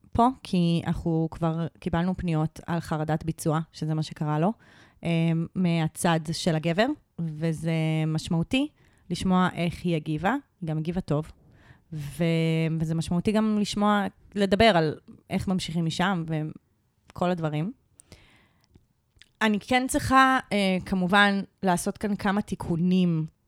פה, כי אנחנו כבר קיבלנו פניות על חרדת ביצוע, שזה מה שקרה לו, מהצד של הגבר, וזה משמעותי לשמוע איך היא הגיבה, גם הגיבה טוב, וזה משמעותי גם לשמוע, לדבר על איך ממשיכים משם וכל הדברים. אני כן צריכה, כמובן, לעשות כאן כמה תיקונים,